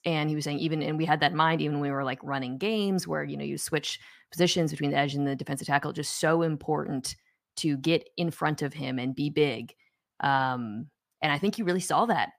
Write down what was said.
And he was saying, even, and we had that in mind, even when we were like running games where, you know, you switch positions between the edge and the defensive tackle, just so important to get in front of him and be big. Um, and I think you really saw that